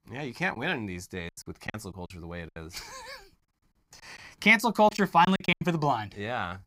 Yeah, you can't win it in these days with cancel culture the way it is. Cancel culture finally came for the blind. Yeah,